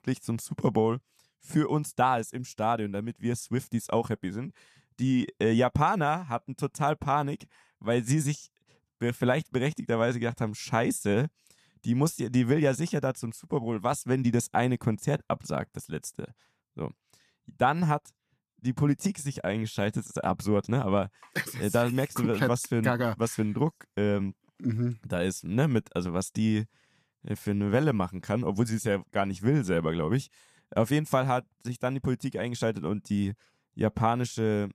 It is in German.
zum Super Bowl für uns da ist im Stadion damit wir Swifties auch happy sind die äh, japaner hatten total panik weil sie sich be- vielleicht berechtigterweise gedacht haben scheiße die muss ja, die will ja sicher da zum superbowl was wenn die das eine konzert absagt das letzte so dann hat die politik sich eingeschaltet das ist absurd ne aber äh, da merkst du was für ein, was für ein druck ähm, mhm. da ist ne mit also was die für eine welle machen kann obwohl sie es ja gar nicht will selber glaube ich auf jeden fall hat sich dann die politik eingeschaltet und die Japanische